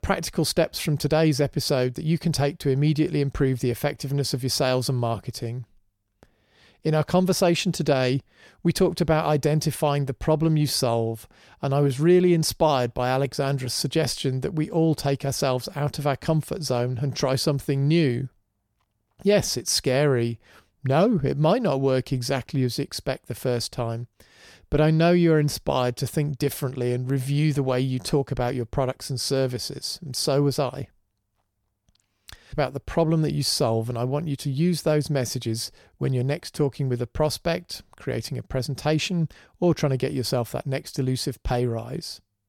practical steps from today's episode that you can take to immediately improve the effectiveness of your sales and marketing. In our conversation today, we talked about identifying the problem you solve, and I was really inspired by Alexandra's suggestion that we all take ourselves out of our comfort zone and try something new. Yes, it's scary. No, it might not work exactly as you expect the first time, but I know you're inspired to think differently and review the way you talk about your products and services, and so was I. About the problem that you solve, and I want you to use those messages when you're next talking with a prospect, creating a presentation, or trying to get yourself that next elusive pay rise.